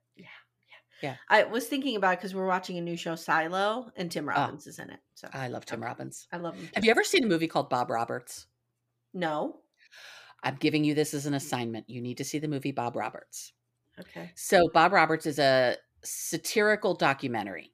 Yeah, yeah, yeah. I was thinking about it because we're watching a new show, Silo, and Tim Robbins oh, is in it. So I love Tim okay. Robbins. I love him. Have you ever seen a movie called Bob Roberts? No. I'm giving you this as an assignment. You need to see the movie Bob Roberts. Okay. So Bob Roberts is a satirical documentary.